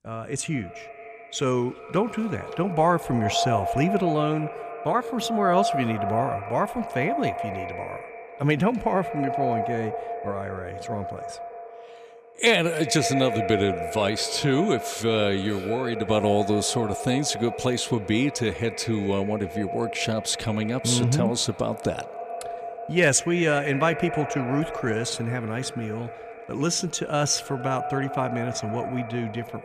it's huge. So, don't do that. Don't borrow from yourself. Leave it alone. Borrow from somewhere else if you need to borrow. Borrow from family if you need to borrow. I mean, don't borrow from your 401k or IRA. It's the wrong place. And uh, just another bit of advice, too if uh, you're worried about all those sort of things, a good place would be to head to uh, one of your workshops coming up. So, mm-hmm. tell us about that. Yes, we uh, invite people to Ruth Chris and have a nice meal. But listen to us for about thirty-five minutes on what we do different